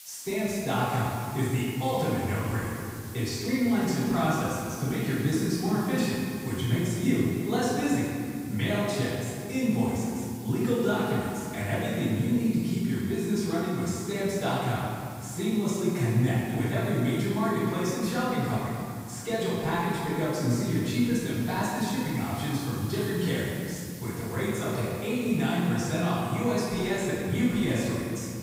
Stamps.com is the ultimate no brainer. It streamlines your processes to make your business more efficient, which makes you less busy. Mail checks, invoices, legal documents, and everything you need to keep your business running with Stamps.com seamlessly connect with every major marketplace and shopping cart. Schedule package pickups and see your cheapest and fastest shipping options from different carriers. With rates up to 89% off USPS and UPS rates.